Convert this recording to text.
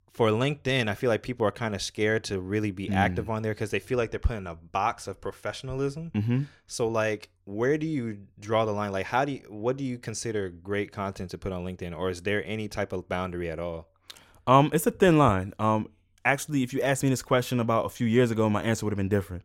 for linkedin i feel like people are kind of scared to really be mm-hmm. active on there because they feel like they're putting a box of professionalism mm-hmm. so like where do you draw the line like how do you, what do you consider great content to put on linkedin or is there any type of boundary at all um, it's a thin line um, actually if you asked me this question about a few years ago my answer would have been different